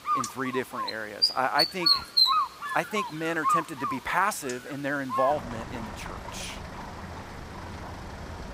in three different areas. I, I, think, I think, men are tempted to be passive in their involvement in the church,